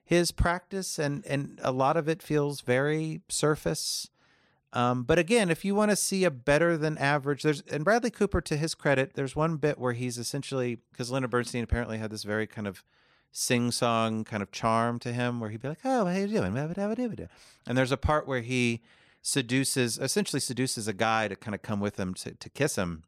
his practice, and and a lot of it feels very surface. Um, but again, if you want to see a better than average, there's and Bradley Cooper to his credit, there's one bit where he's essentially because Linda Bernstein apparently had this very kind of. Sing song kind of charm to him, where he'd be like, "Oh, how you doing?" And there's a part where he seduces, essentially seduces a guy to kind of come with him to, to kiss him,